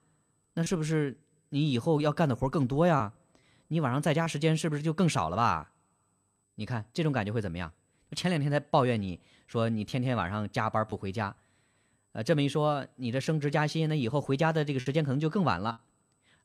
，那是不是你以后要干的活更多呀？你晚上在家时间是不是就更少了吧？你看这种感觉会怎么样？前两天在抱怨你说你天天晚上加班不回家，呃，这么一说，你的升职加薪，那以后回家的这个时间可能就更晚了